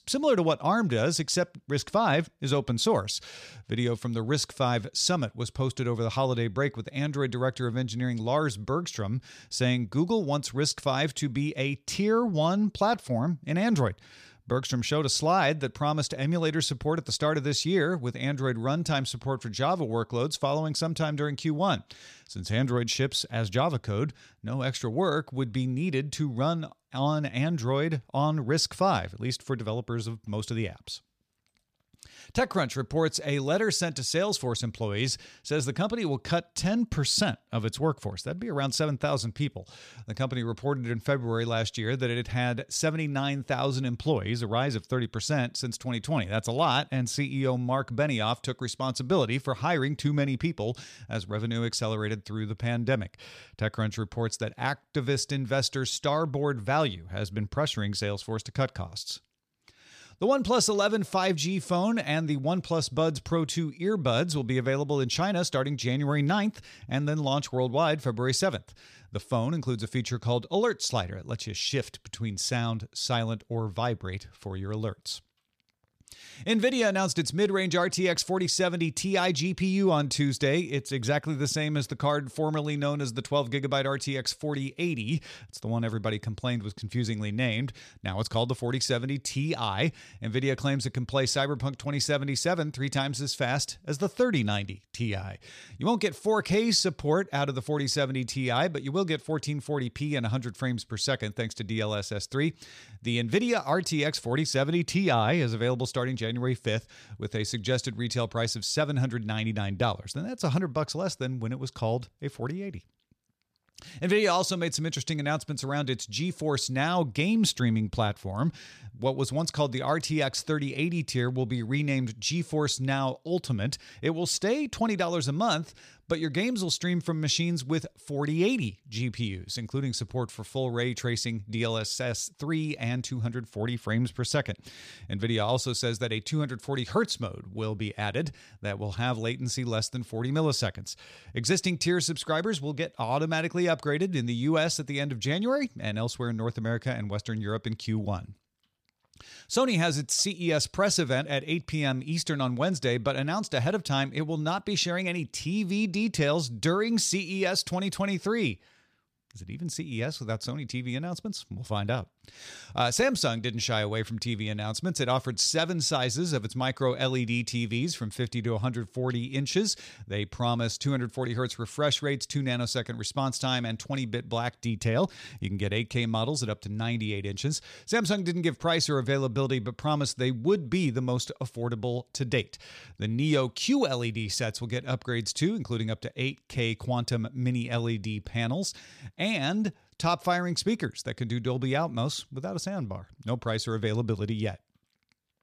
similar to what ARM does, except RISC V is open source. Video from the Risk V Summit was posted over the holiday break with Android Director of Engineering Lars Bergstrom saying Google wants Risk V to be a tier one platform in Android. Bergstrom showed a slide that promised emulator support at the start of this year with Android runtime support for Java workloads following sometime during Q1. Since Android ships as Java code, no extra work would be needed to run on Android on Risk 5, at least for developers of most of the apps. TechCrunch reports a letter sent to Salesforce employees says the company will cut 10% of its workforce. That'd be around 7,000 people. The company reported in February last year that it had, had 79,000 employees, a rise of 30% since 2020. That's a lot. And CEO Mark Benioff took responsibility for hiring too many people as revenue accelerated through the pandemic. TechCrunch reports that activist investor Starboard Value has been pressuring Salesforce to cut costs. The OnePlus 11 5G phone and the OnePlus Buds Pro 2 earbuds will be available in China starting January 9th and then launch worldwide February 7th. The phone includes a feature called Alert Slider that lets you shift between sound, silent, or vibrate for your alerts. NVIDIA announced its mid-range RTX 4070 Ti GPU on Tuesday. It's exactly the same as the card formerly known as the 12GB RTX 4080. It's the one everybody complained was confusingly named. Now it's called the 4070 Ti. NVIDIA claims it can play Cyberpunk 2077 three times as fast as the 3090 Ti. You won't get 4K support out of the 4070 Ti, but you will get 1440p and 100 frames per second thanks to DLSS 3. The NVIDIA RTX 4070 Ti is available starting January 5th with a suggested retail price of $799. And that's 100 bucks less than when it was called a 4080. NVIDIA also made some interesting announcements around its GeForce Now game streaming platform. What was once called the RTX 3080 tier will be renamed GeForce Now Ultimate. It will stay $20 a month, but your games will stream from machines with 4080 GPUs, including support for full ray tracing, DLSS3, and 240 frames per second. NVIDIA also says that a 240 Hz mode will be added that will have latency less than 40 milliseconds. Existing tier subscribers will get automatically updated. Upgraded in the US at the end of January and elsewhere in North America and Western Europe in Q1. Sony has its CES press event at 8 p.m. Eastern on Wednesday, but announced ahead of time it will not be sharing any TV details during CES 2023. Is it even CES without Sony TV announcements? We'll find out. Uh, samsung didn't shy away from tv announcements it offered seven sizes of its micro-led tvs from 50 to 140 inches they promised 240 hertz refresh rates 2 nanosecond response time and 20-bit black detail you can get 8k models at up to 98 inches samsung didn't give price or availability but promised they would be the most affordable to date the neo-qled sets will get upgrades too including up to 8k quantum mini-led panels and top-firing speakers that can do dolby outmost without a sandbar. No price or availability yet